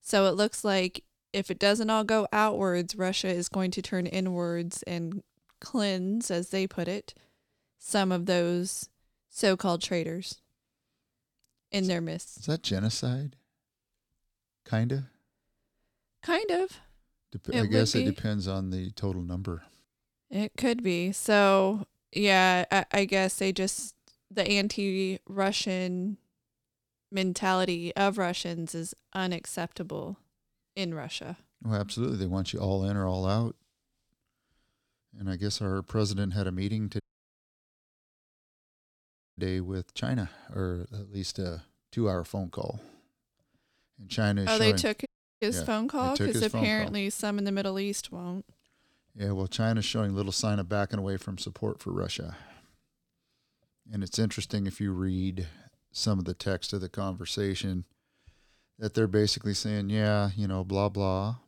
So it looks like if it doesn't all go outwards, Russia is going to turn inwards and cleanse, as they put it, some of those so called traitors in their midst. Is that genocide? Kinda, kind of. Dep- I guess it depends on the total number. It could be so. Yeah, I, I guess they just the anti-Russian mentality of Russians is unacceptable in Russia. Oh, well, absolutely! They want you all in or all out. And I guess our president had a meeting today with China, or at least a two-hour phone call. And China is oh showing, they took his yeah, phone call because apparently call. some in the middle east won't yeah well china's showing little sign of backing away from support for russia and it's interesting if you read some of the text of the conversation that they're basically saying yeah you know blah blah